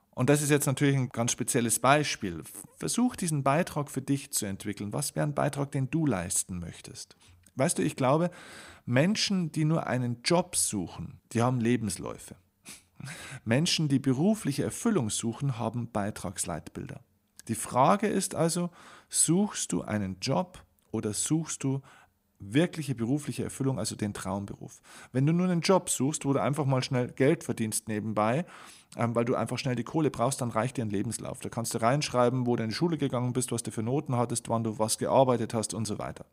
und das ist jetzt natürlich ein ganz spezielles beispiel. versuch diesen beitrag für dich zu entwickeln. was wäre ein beitrag, den du leisten möchtest? weißt du, ich glaube, menschen, die nur einen job suchen, die haben lebensläufe. menschen, die berufliche erfüllung suchen, haben beitragsleitbilder. die frage ist also, suchst du einen job oder suchst du Wirkliche berufliche Erfüllung, also den Traumberuf. Wenn du nur einen Job suchst, wo du einfach mal schnell Geld verdienst nebenbei, weil du einfach schnell die Kohle brauchst, dann reicht dir ein Lebenslauf. Da kannst du reinschreiben, wo du in die Schule gegangen bist, was du für Noten hattest, wann du was gearbeitet hast und so weiter.